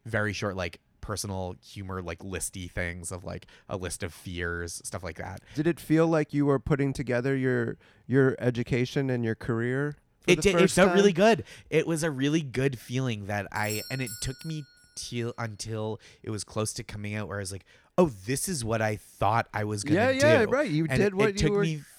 very short, like personal humor, like listy things of like a list of fears, stuff like that. Did it feel like you were putting together your your education and your career? It did it felt time? really good. It was a really good feeling that I and it took me until it was close to coming out where i was like oh this is what i thought i was gonna yeah, do yeah right you and did what it you took were... me